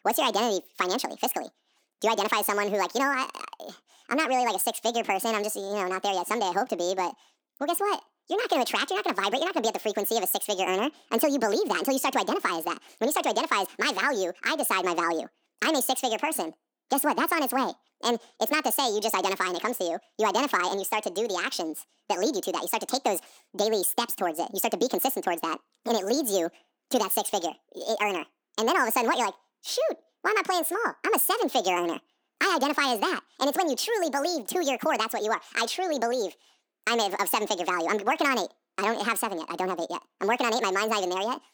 What's your identity financially, fiscally? do you identify as someone who like you know i, I i'm not really like a six figure person i'm just you know not there yet someday i hope to be but well guess what you're not going to attract you're not going to vibrate you're not going to be at the frequency of a six figure earner until you believe that until you start to identify as that when you start to identify as my value i decide my value i'm a six figure person guess what that's on its way and it's not to say you just identify and it comes to you. You identify and you start to do the actions that lead you to that. You start to take those daily steps towards it. You start to be consistent towards that. And it leads you to that six figure earner. And then all of a sudden, what? You're like, shoot, why am I playing small? I'm a seven figure earner. I identify as that and it's when you truly believe to your core that's what you are i truly believe i'm of seven figure value i'm working on eight i don't have seven yet i don't have eight yet i'm working on eight my mind's not even there yet